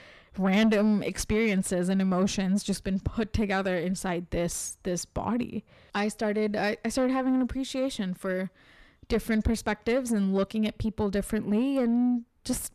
random experiences and emotions just been put together inside this this body. I started I, I started having an appreciation for different perspectives and looking at people differently and just